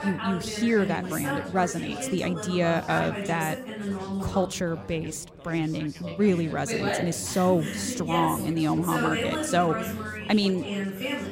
you, you hear that brand it resonates the idea of that culture-based branding really resonates and is so strong in the omaha market so mm-hmm. i mean